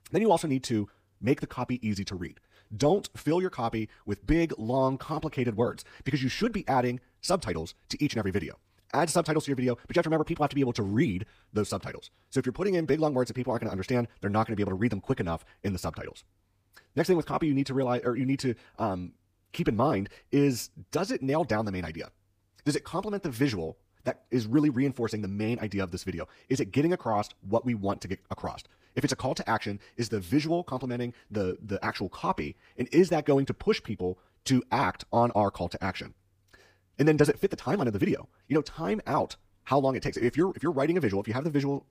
then you also need to make the copy easy to read. Don't fill your copy with big, long, complicated words because you should be adding subtitles to each and every video. Add subtitles to your video, but you have to remember people have to be able to read those subtitles. So if you're putting in big, long words that people aren't going to understand, they're not going to be able to read them quick enough in the subtitles. Next thing with copy, you need to realize, or you need to um keep in mind is does it nail down the main idea does it complement the visual that is really reinforcing the main idea of this video is it getting across what we want to get across if it's a call to action is the visual complementing the the actual copy and is that going to push people to act on our call to action and then does it fit the timeline of the video you know time out how long it takes if you're if you're writing a visual if you have the visual